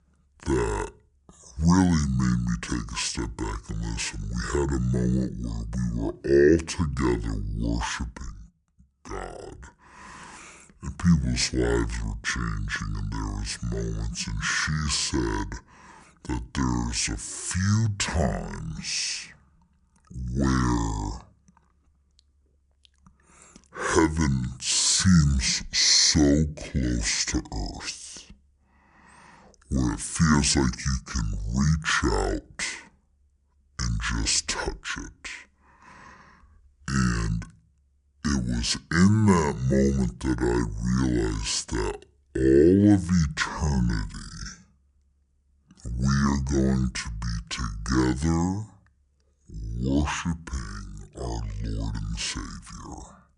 that really made me take a step back and listen. We had a moment where we were all together worshiping God, and people's lives were changing and there was moments and she said that there's a few times where heaven seems so close to earth, where it feels like you can reach out and just touch it. And it was in that moment that I realized that all of eternity we are going to be together worshiping our Lord and Savior.